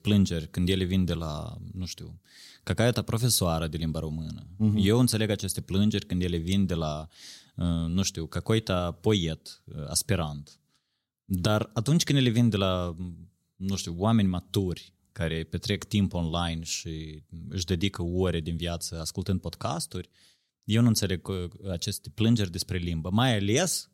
plângeri când ele vin de la, nu știu, ca profesoară de limba română. Uh-huh. Eu înțeleg aceste plângeri când ele vin de la, uh, nu știu, ca poet, aspirant. Dar atunci când ele vin de la, nu știu, oameni maturi care petrec timp online și își dedică ore din viață ascultând podcasturi, eu nu înțeleg aceste plângeri despre limbă. Mai ales